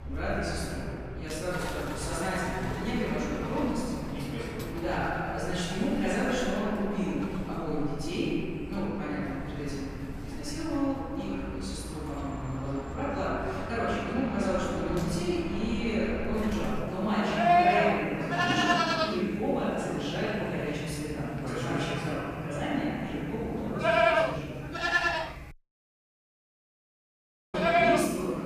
брата и сестру. Я сразу скажу сознательно, не привожу подробности. И спасибо. Да. Значит, ему показалось, что он убил обоих детей. Ну, понятно, он перед этим изнасиловал их сестру, по-моему, на глазах у брата. Ладно, короче, ему показалось, что он убил детей, и он убежал. Но мальчик невероятным образом выжил, и Рылькова задержали по горячим следам. Большое То есть мальчик счастье. дал показания, и Рылькова удалось все-таки задержать. трех убийствах,